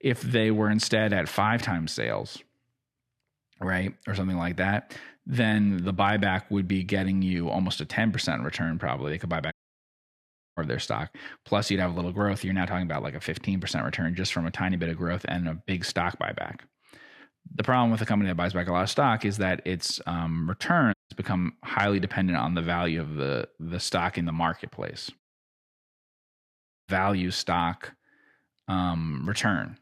if they were instead at five times sales right or something like that then the buyback would be getting you almost a 10% return probably they could buy back more of their stock plus you'd have a little growth you're not talking about like a 15% return just from a tiny bit of growth and a big stock buyback the problem with a company that buys back a lot of stock is that its um, returns become highly dependent on the value of the, the stock in the marketplace. value stock um, return.